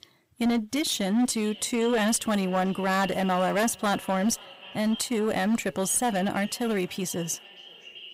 in addition to two S-21 Grad MLRS platforms and two M777 artillery pieces.